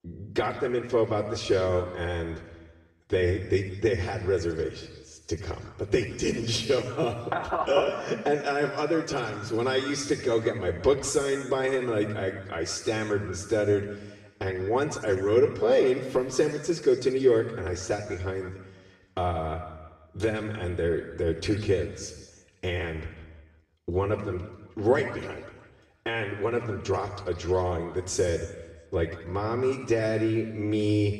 got them info about the show, and they they they had reservations to come, but they didn't show up. Oh. and I have other times when I used to go get my book signed by him, and I, I I stammered and stuttered. And once I rode a plane from San Francisco to New York, and I sat behind uh, them and their their two kids, and one of them right behind them. And one of them dropped a drawing that said, "Like mommy, daddy, me,